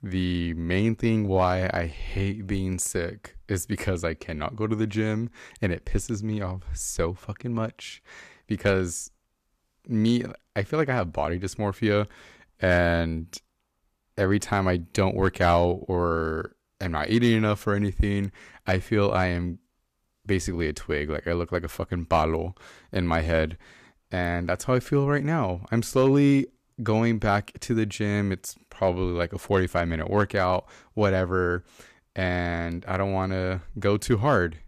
the main thing why I hate being sick is because I cannot go to the gym and it pisses me off so fucking much because me I feel like I have body dysmorphia, and every time I don't work out or am not eating enough or anything, I feel I am basically a twig like I look like a fucking bottle in my head, and that's how I feel right now i'm slowly going back to the gym it's probably like a 45 minute workout whatever and i don't want to go too hard